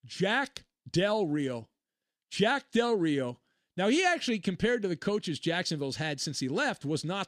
Jack Del Rio, Jack Del Rio, now he actually, compared to the coaches Jacksonville's had since he left, was not